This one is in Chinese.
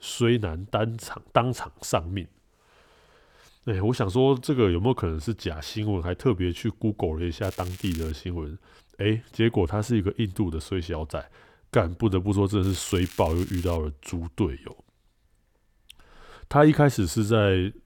虽难当场当场丧命、欸。我想说这个有没有可能是假新闻？还特别去 Google 了一下当地的新闻。哎、欸，结果他是一个印度的衰小仔，但不得不说真的是衰爆，又遇到了猪队友。他一开始是在